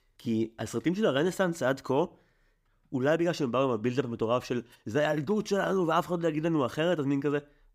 כי הסרטים של הרנסאנס עד כה אולי בגלל שהם באנו בבילדאפ המטורף של זה הילדות שלנו ואף אחד לא יגיד לנו אחרת אז מין כזה